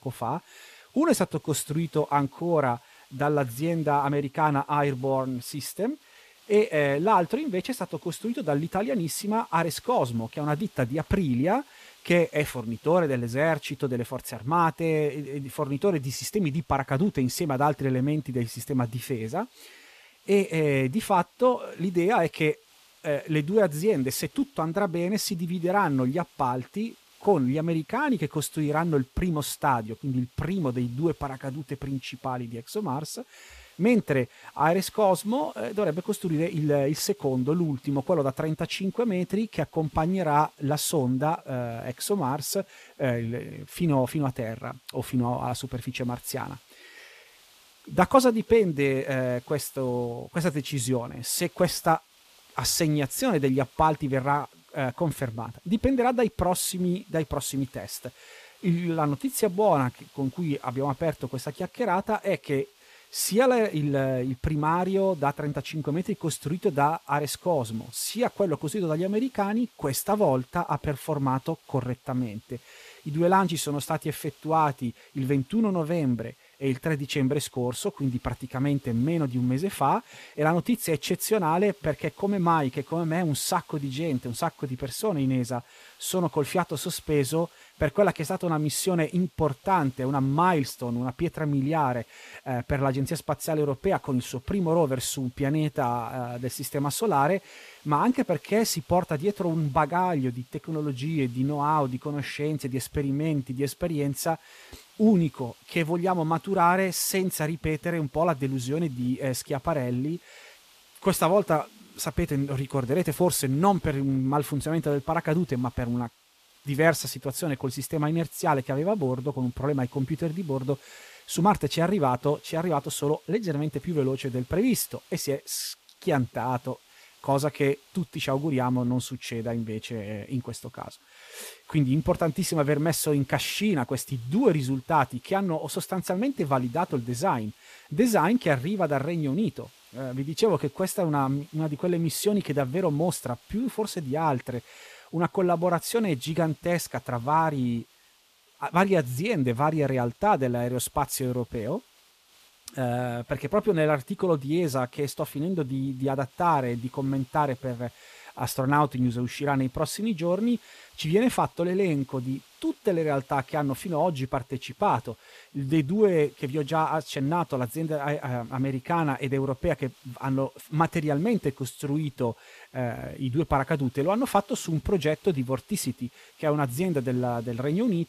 fa, uno è stato costruito ancora dall'azienda americana Airborne System, e eh, L'altro invece è stato costruito dall'italianissima Ares Cosmo, che è una ditta di Aprilia, che è fornitore dell'esercito, delle forze armate, e, e, fornitore di sistemi di paracadute insieme ad altri elementi del sistema difesa. E eh, di fatto l'idea è che eh, le due aziende, se tutto andrà bene, si divideranno gli appalti con gli americani che costruiranno il primo stadio, quindi il primo dei due paracadute principali di ExoMars, mentre Ares Cosmo eh, dovrebbe costruire il, il secondo, l'ultimo, quello da 35 metri che accompagnerà la sonda eh, ExoMars eh, fino, fino a terra o fino alla superficie marziana. Da cosa dipende eh, questo, questa decisione? Se questa assegnazione degli appalti verrà... Eh, confermata dipenderà dai prossimi, dai prossimi test. Il, la notizia buona che, con cui abbiamo aperto questa chiacchierata è che sia le, il, il primario da 35 metri costruito da Ares Cosmo, sia quello costruito dagli americani, questa volta ha performato correttamente. I due lanci sono stati effettuati il 21 novembre e il 3 dicembre scorso, quindi praticamente meno di un mese fa. E la notizia è eccezionale perché, come mai, che come mai un sacco di gente, un sacco di persone in ESA sono col fiato sospeso per quella che è stata una missione importante, una milestone, una pietra miliare eh, per l'Agenzia Spaziale Europea con il suo primo rover su un pianeta eh, del sistema solare. Ma anche perché si porta dietro un bagaglio di tecnologie, di know-how, di conoscenze, di esperimenti, di esperienza unico che vogliamo maturare senza ripetere un po' la delusione di eh, Schiaparelli, questa volta. Sapete, ricorderete forse non per un malfunzionamento del paracadute, ma per una diversa situazione col sistema inerziale che aveva a bordo, con un problema ai computer di bordo, su Marte ci è arrivato, arrivato solo leggermente più veloce del previsto e si è schiantato, cosa che tutti ci auguriamo non succeda invece in questo caso. Quindi, importantissimo aver messo in cascina questi due risultati che hanno sostanzialmente validato il design, design che arriva dal Regno Unito. Uh, vi dicevo che questa è una, una di quelle missioni che davvero mostra, più forse di altre, una collaborazione gigantesca tra vari, a, varie aziende, varie realtà dell'aerospazio europeo. Uh, perché proprio nell'articolo di ESA che sto finendo di, di adattare e di commentare per Astronaut News uscirà nei prossimi giorni, ci viene fatto l'elenco di. Tutte le realtà che hanno fino ad oggi partecipato, le due che vi ho già accennato, l'azienda americana ed europea che hanno materialmente costruito eh, i due paracadute, lo hanno fatto su un progetto di Vorticity, che è un'azienda della, del Regno